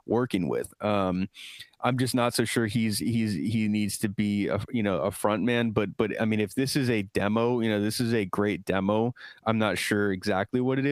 working with. Um, I'm just not so sure he's he's he needs to be a you know a frontman, but but I mean if this is a demo, you know this is a great demo. I'm not sure exactly what it